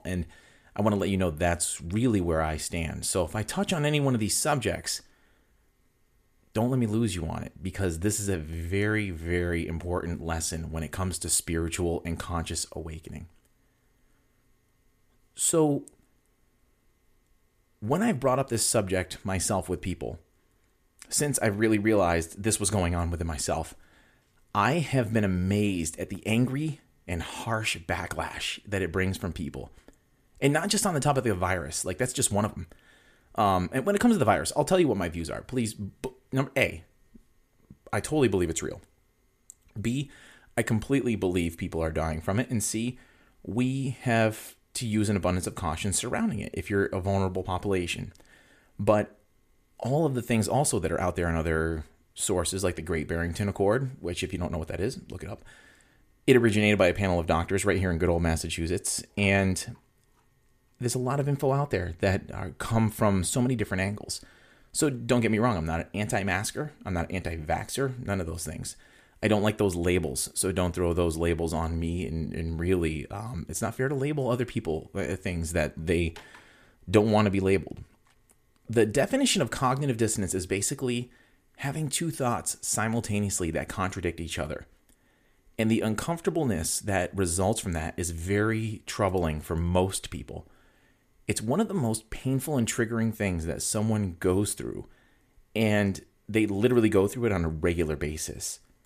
And I want to let you know that's really where I stand. So, if I touch on any one of these subjects, don't let me lose you on it because this is a very, very important lesson when it comes to spiritual and conscious awakening. So, when I brought up this subject myself with people, since I have really realized this was going on within myself, I have been amazed at the angry and harsh backlash that it brings from people. And not just on the topic of the virus, like that's just one of them. Um, and when it comes to the virus, I'll tell you what my views are. Please. B- Number A, I totally believe it's real. B, I completely believe people are dying from it. And C, we have to use an abundance of caution surrounding it if you're a vulnerable population. But all of the things also that are out there in other sources, like the Great Barrington Accord, which, if you don't know what that is, look it up, it originated by a panel of doctors right here in good old Massachusetts. And there's a lot of info out there that are, come from so many different angles. So don't get me wrong, I'm not an anti-masker, I'm not an anti-vaxer, none of those things. I don't like those labels, so don't throw those labels on me and, and really, um, it's not fair to label other people things that they don't want to be labeled. The definition of cognitive dissonance is basically having two thoughts simultaneously that contradict each other. And the uncomfortableness that results from that is very troubling for most people. It's one of the most painful and triggering things that someone goes through and they literally go through it on a regular basis.